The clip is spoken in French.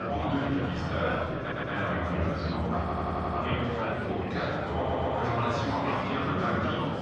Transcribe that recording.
en 2019. Elle arrive donc maintenant à Paris pour quatre représentations à partir de lundi